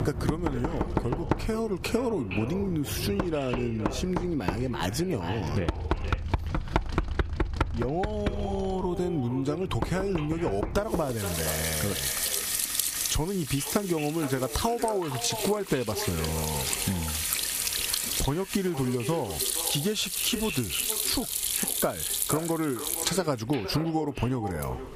그러면은요 결국 케어를 케어로 못 읽는 수준이라는 심증이 만약에 맞으면 네. 영어로 된 문장을 독해할 능력이 없다라고 봐야 되는데 그렇지. 저는 이 비슷한 경험을 제가 타오바오에서 직구할 때 해봤어요 음. 번역기를 돌려서 기계식 키보드 축 색깔 그런 거를 찾아가지고 중국어로 번역을 해요.